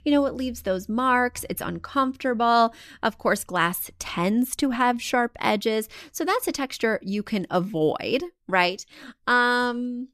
you know it leaves those marks it's uncomfortable of course glass tends to have sharp edges so that's a texture you can avoid right um